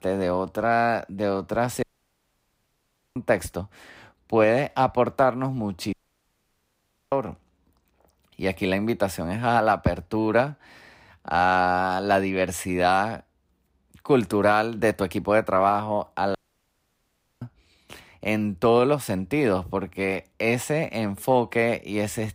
de, otra, de otras circunstancias, contexto, puede aportarnos muchísimo valor. Y aquí la invitación es a la apertura, a la diversidad cultural de tu equipo de trabajo, a la En todos los sentidos, porque ese enfoque y ese